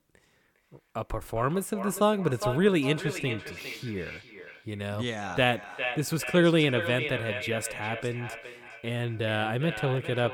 a performance of the song, but it's really interesting to hear. You know, yeah, that this was clearly an event that had just happened, and uh, I meant to look it